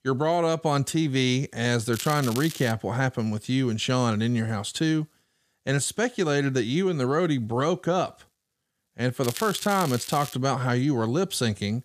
You're brought up on TV as they're trying to recap what happened with you and Sean and In Your House 2. And it's speculated that you and the roadie broke up. And for the first time, it's talked about how you were lip syncing,